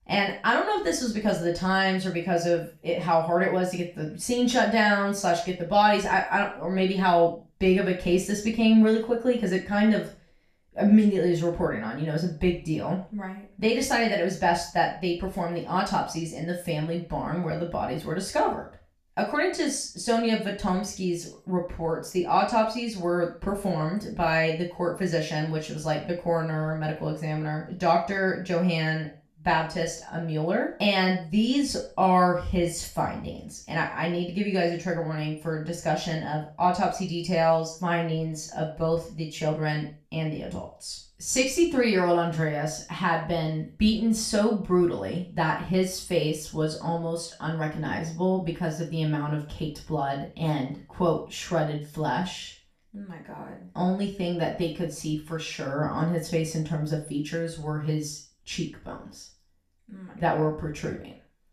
And I don't know if this was because of the times or because of it, how hard it was to get the scene shut down/get slash get the bodies. I, I don't or maybe how big of a case this became really quickly because it kind of immediately was reporting on, you know, it was a big deal. Right. They decided that it was best that they perform the autopsies in the family barn where the bodies were discovered. According to Sonia Votomsky's reports, the autopsies were performed by the court physician, which was like the coroner, medical examiner, Dr. Johann Baptist Mueller. And these are his findings. And I, I need to give you guys a trigger warning for discussion of autopsy details, findings of both the children and the adults. 63 year old Andreas had been beaten so brutally that his face was almost unrecognizable because of the amount of caked blood and, quote, shredded flesh. Oh my God. Only thing that they could see for sure on his face in terms of features were his cheekbones oh that God. were protruding.